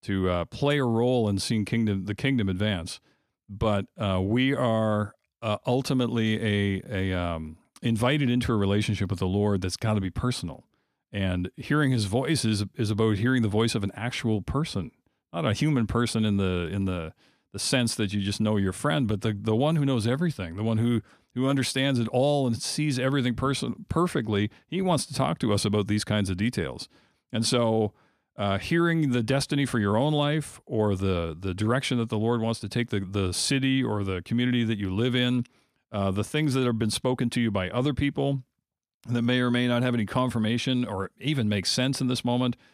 to uh, play a role in seeing kingdom the kingdom advance. But uh, we are uh, ultimately a, a um, invited into a relationship with the Lord that's got to be personal, and hearing His voice is, is about hearing the voice of an actual person not a human person in the in the, the sense that you just know your friend but the, the one who knows everything the one who, who understands it all and sees everything person perfectly he wants to talk to us about these kinds of details And so uh, hearing the destiny for your own life or the the direction that the Lord wants to take the, the city or the community that you live in, uh, the things that have been spoken to you by other people that may or may not have any confirmation or even make sense in this moment,